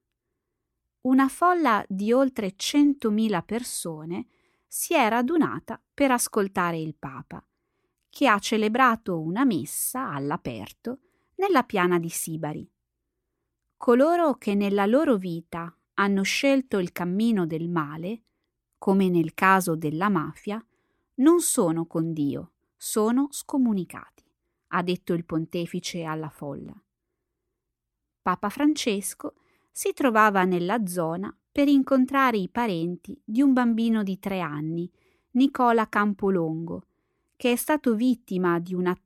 Una folla di oltre 100.000 persone si era radunata per ascoltare il Papa, che ha celebrato una messa all'aperto nella piana di Sibari. Coloro che nella loro vita hanno scelto il cammino del male, come nel caso della mafia, non sono con Dio, sono scomunicati, ha detto il pontefice alla folla. Papa Francesco si trovava nella zona per incontrare i parenti di un bambino di tre anni, Nicola Campolongo, che è stato vittima di un